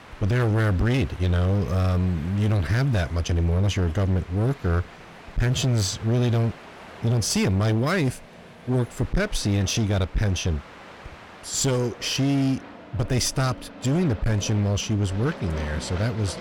But they're a rare breed, you know. Um, you don't have that much anymore unless you're a government worker. Pensions really don't. You don't see them. My wife worked for Pepsi and she got a pension. So she but they stopped doing the pension while she was working there. So that was